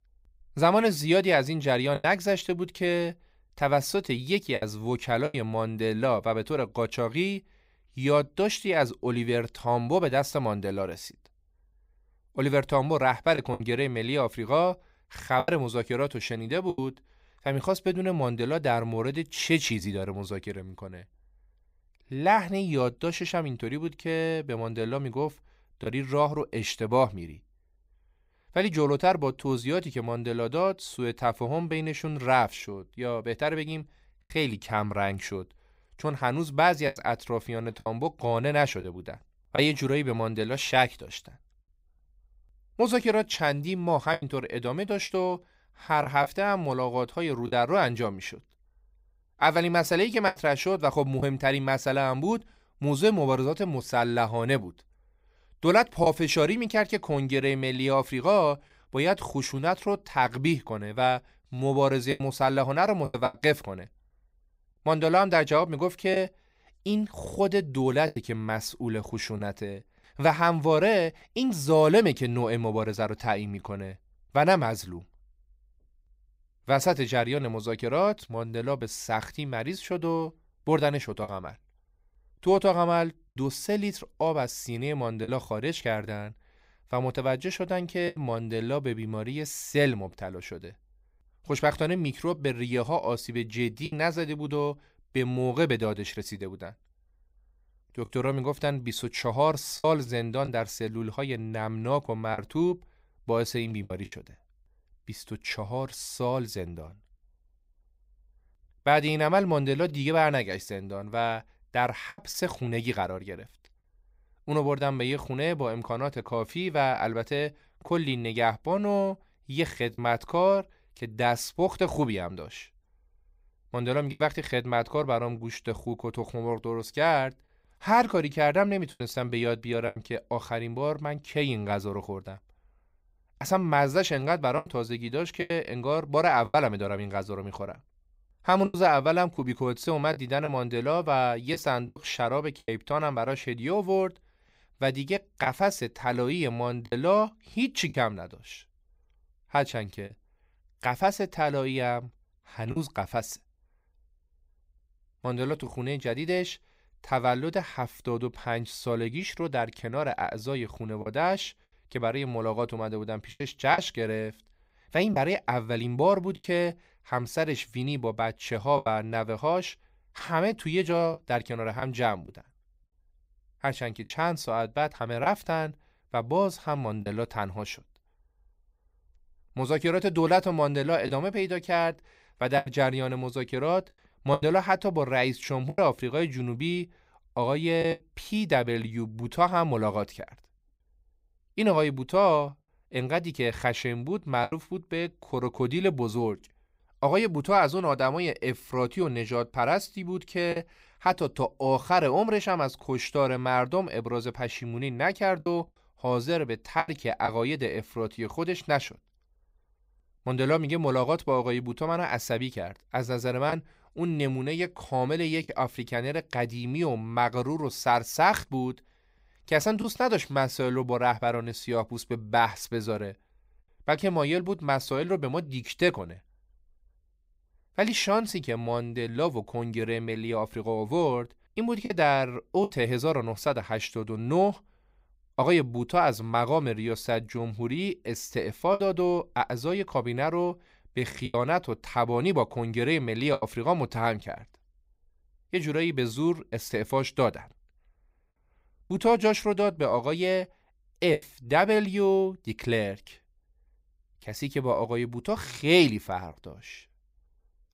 زمان زیادی از این جریان نگذشته بود که توسط یکی از وکلای ماندلا و به طور قاچاقی یادداشتی از الیور تامبو به دست ماندلا رسید. الیور تامبو رهبر کنگره ملی آفریقا خبر مذاکرات شنیده بود و میخواست بدون ماندلا در مورد چه چیزی داره مذاکره میکنه. لحن یادداشتش هم اینطوری بود که به ماندلا میگفت داری راه رو اشتباه میری. ولی جلوتر با توضیحاتی که ماندلا داد سوء تفاهم بینشون رفت شد یا بهتر بگیم خیلی کم رنگ شد چون هنوز بعضی از اطرافیان تامبو قانع نشده بودند و یه جورایی به ماندلا شک داشتند مذاکرات چندی ماه همینطور ادامه داشت و هر هفته هم ملاقات های رو انجام می شد. اولین مسئله که مطرح شد و خب مهمترین مسئله هم بود موضوع مبارزات مسلحانه بود دولت پافشاری میکرد که کنگره ملی آفریقا باید خشونت رو تقبیح کنه و مبارزه مسلحانه رو متوقف کنه. ماندلا هم در جواب میگفت که این خود دولته که مسئول خشونت و همواره این ظالمه که نوع مبارزه رو تعیین میکنه و نه مظلوم. وسط جریان مذاکرات ماندلا به سختی مریض شد و بردنش اتاق عمر. تو اتاق عمل دو سه لیتر آب از سینه ماندلا خارج کردند و متوجه شدند که ماندلا به بیماری سل مبتلا شده. خوشبختانه میکروب به ریه ها آسیب جدی نزده بود و به موقع به دادش رسیده بودن. دکترا میگفتند 24 سال زندان در سلول های نمناک و مرتوب باعث این بیماری شده. 24 سال زندان. بعد این عمل ماندلا دیگه برنگشت زندان و در حبس خونگی قرار گرفت. اونو رو به یه خونه با امکانات کافی و البته کلی نگهبان و یه خدمتکار که دستپخت خوبی هم داشت. ماندلا میگه وقتی خدمتکار برام گوشت خوک و تخم مرغ درست کرد هر کاری کردم نمیتونستم به یاد بیارم که آخرین بار من کی این غذا رو خوردم. اصلا مزدش انقدر برام تازگی داشت که انگار بار اولمه دارم این غذا رو میخورم. همون روز اولم هم کوبیکوتسه اومد دیدن ماندلا و یه صندوق شراب کیپتان هم براش هدیه آورد و دیگه قفس طلایی ماندلا هیچی کم نداشت هرچند که قفس طلایی هنوز قفس ماندلا تو خونه جدیدش تولد 75 سالگیش رو در کنار اعضای خانواده‌اش که برای ملاقات اومده بودن پیشش جشن گرفت و این برای اولین بار بود که همسرش وینی با بچه ها و نوه هاش همه توی جا در کنار هم جمع بودن. هرچند که چند ساعت بعد همه رفتن و باز هم ماندلا تنها شد. مذاکرات دولت و ماندلا ادامه پیدا کرد و در جریان مذاکرات ماندلا حتی با رئیس جمهور آفریقای جنوبی آقای پی دبلیو بوتا هم ملاقات کرد. این آقای بوتا انقدری که خشم بود معروف بود به کروکودیل بزرگ آقای بوتو از اون آدمای افراطی و نجات پرستی بود که حتی تا آخر عمرش هم از کشتار مردم ابراز پشیمونی نکرد و حاضر به ترک عقاید افراطی خودش نشد مندلا میگه ملاقات با آقای بوتو منو عصبی کرد از نظر من اون نمونه کامل یک آفریکنر قدیمی و مغرور و سرسخت بود که اصلا دوست نداشت مسائل رو با رهبران سیاه به بحث بذاره بلکه مایل بود مسائل رو به ما دیکته کنه ولی شانسی که ماندلا و کنگره ملی آفریقا آورد این بود که در اوت 1989 آقای بوتا از مقام ریاست جمهوری استعفا داد و اعضای کابینه رو به خیانت و تبانی با کنگره ملی آفریقا متهم کرد. یه جورایی به زور استعفاش دادند بوتا جاش رو داد به آقای اف دبلیو دی کسی که با آقای بوتا خیلی فرق داشت